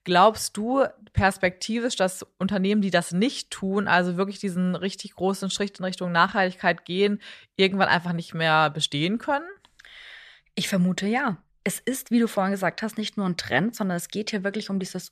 Glaubst du perspektivisch, dass Unternehmen, die das nicht tun, also wirklich diesen richtig großen Schritt in Richtung Nachhaltigkeit gehen, irgendwann einfach nicht mehr bestehen können? Ich vermute ja. Es ist, wie du vorhin gesagt hast, nicht nur ein Trend, sondern es geht hier wirklich um dieses